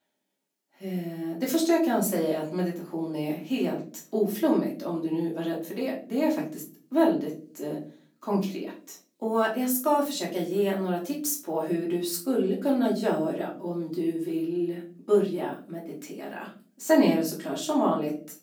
Det första jag kan säga är att meditation är helt oflummigt om du nu var rädd för det. Det är faktiskt väldigt konkret. Och jag ska försöka ge några tips på hur du skulle kunna göra om du vill börja meditera. Sen är det såklart som vanligt